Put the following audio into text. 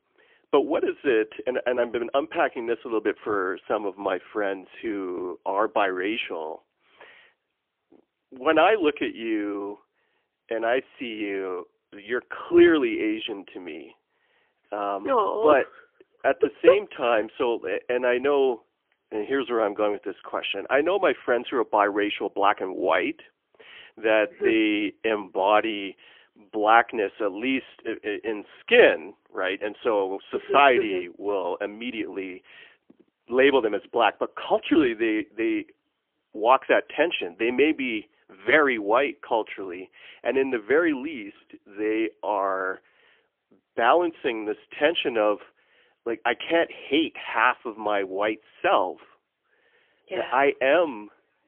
But what is it? And, and I've been unpacking this a little bit for some of my friends who are biracial. When I look at you and I see you, you're clearly Asian to me. Um, but at the same time, so, and I know. And here's where I'm going with this question. I know my friends who are biracial black and white that they embody blackness at least in skin, right? And so society will immediately label them as black, but culturally they they walk that tension. They may be very white culturally, and in the very least they are balancing this tension of like i can't hate half of my white self yeah. i am